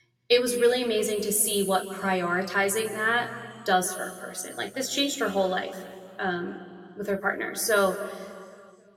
it was really amazing to see what prioritizing that does for a person. Like this changed her whole life um, with her partner. So